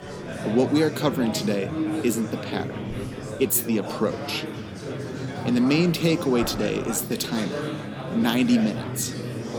But what we are covering today isn't the pattern, it's the approach. And the main takeaway today is the timer 90 minutes.